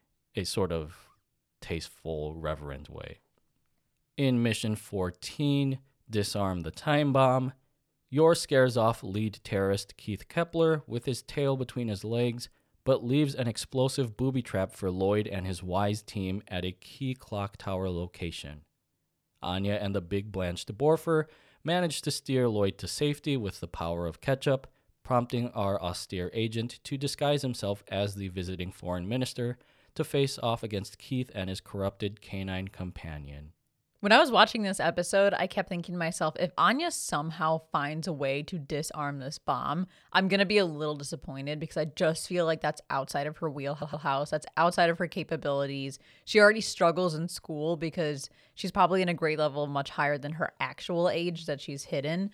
a sort of tasteful, reverent way. In mission 14, disarm the time bomb. Yor scares off lead terrorist Keith Kepler with his tail between his legs, but leaves an explosive booby trap for Lloyd and his wise team at a key clock tower location. Anya and the Big Blanche de Borfer manage to steer Lloyd to safety with the power of ketchup, prompting our austere agent to disguise himself as the visiting foreign minister to face off against Keith and his corrupted canine companion. When I was watching this episode, I kept thinking to myself, if Anya somehow finds a way to disarm this bomb, I'm going to be a little disappointed because I just feel like that's outside of her wheelhouse. That's outside of her capabilities. She already struggles in school because she's probably in a grade level much higher than her actual age that she's hidden.